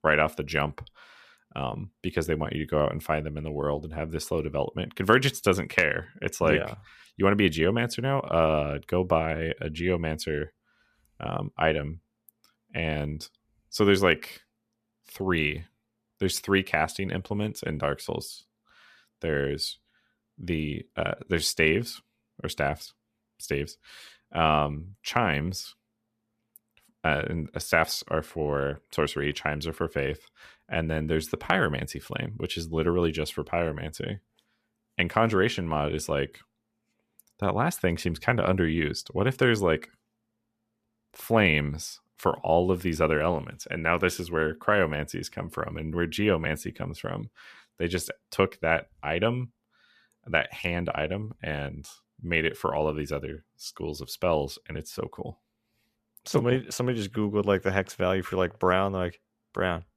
right off the jump um, because they want you to go out and find them in the world and have this slow development. Convergence doesn't care. It's like yeah. you want to be a geomancer now? Uh, go buy a geomancer um, item and. So there's like three, there's three casting implements in Dark Souls. There's the uh, there's staves or staffs, staves, um, chimes, uh, and uh, staffs are for sorcery. Chimes are for faith, and then there's the pyromancy flame, which is literally just for pyromancy. And conjuration mod is like that last thing seems kind of underused. What if there's like flames? For all of these other elements, and now this is where cryomancies come from, and where Geomancy comes from, they just took that item, that hand item, and made it for all of these other schools of spells, and it's so cool. Somebody, somebody just googled like the hex value for like brown, like brown.